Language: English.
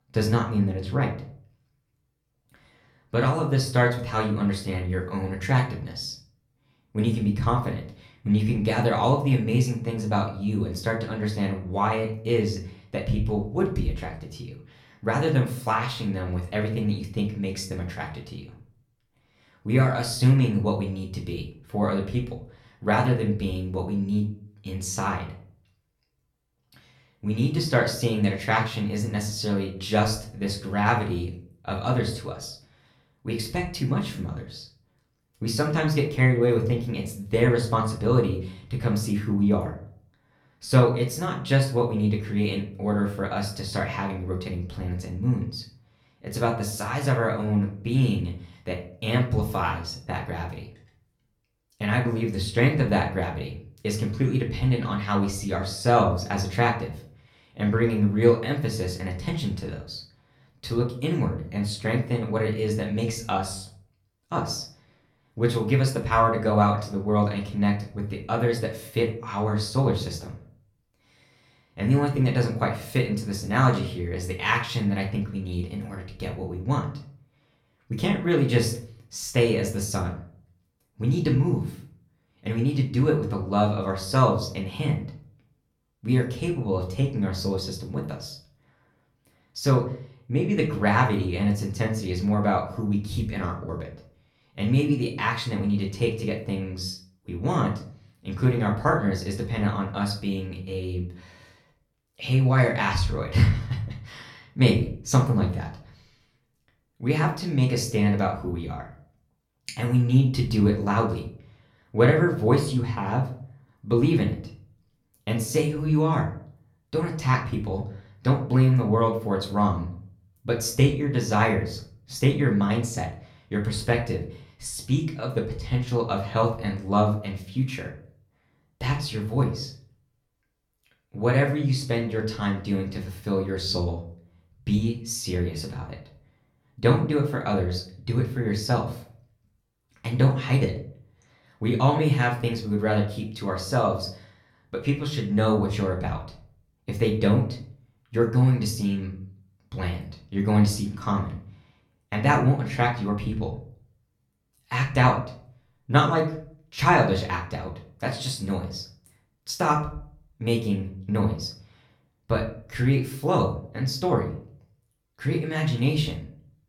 does not mean that it's right. But all of this starts with how you understand your own attractiveness. When you can be confident, when you can gather all of the amazing things about you and start to understand why it is that people would be attracted to you. Rather than flashing them with everything that you think makes them attracted to you, we are assuming what we need to be for other people rather than being what we need inside. We need to start seeing that attraction isn't necessarily just this gravity of others to us. We expect too much from others. We sometimes get carried away with thinking it's their responsibility to come see who we are. So, it's not just what we need to create in order for us to start having rotating planets and moons. It's about the size of our own being that amplifies that gravity. And I believe the strength of that gravity is completely dependent on how we see ourselves as attractive and bringing real emphasis and attention to those to look inward and strengthen what it is that makes us us, which will give us the power to go out into the world and connect with the others that fit our solar system. And the only thing that doesn't quite fit into this analogy here is the action that I think we need in order to get what we want. We can't really just stay as the sun. We need to move. And we need to do it with the love of ourselves in hand. We are capable of taking our solar system with us. So maybe the gravity and its intensity is more about who we keep in our orbit. And maybe the action that we need to take to get things we want, including our partners, is dependent on us being a. Haywire asteroid. Maybe something like that. We have to make a stand about who we are, and we need to do it loudly. Whatever voice you have, believe in it and say who you are. Don't attack people. Don't blame the world for it's wrong, but state your desires, state your mindset, your perspective. Speak of the potential of health and love and future. That's your voice. Whatever you spend your time doing to fulfill your soul, be serious about it. Don't do it for others, do it for yourself. And don't hide it. We all may have things we would rather keep to ourselves, but people should know what you're about. If they don't, you're going to seem bland, you're going to seem common, and that won't attract your people. Act out. Not like childish act out, that's just noise. Stop. Making noise, but create flow and story. Create imagination.